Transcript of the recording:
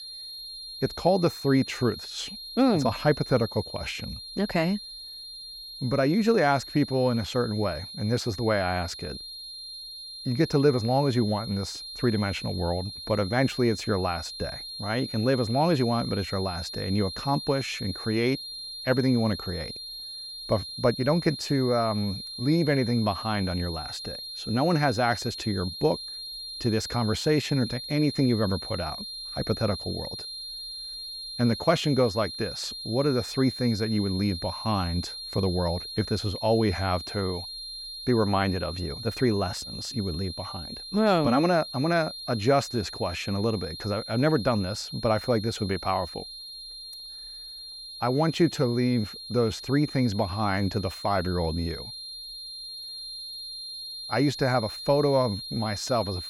It's called The Three Truths, mm. it's a hypothetical question. Okay. But I usually ask people in a certain way, and this is the way I ask it. You get to live as long as you want in this three dimensional world, but eventually it's your last day, right? You can live as long as you want, but it's your last day, and you accomplish and create everything you want to create. But, but you don't get to um, leave anything behind on your last day. So no one has access to your book, to this conversation, or to anything you've ever put out, hypothetical world. And the question goes like this: What are the three things that you would leave behind for the world if this was all we have to be reminded of you? The three lessons you would leave behind. Oh. But I'm gonna I'm to adjust this question a little bit because I've never done this, but I feel like this would be powerful. I want you to leave those three things behind to the five year old you. I used to have a photo of myself as a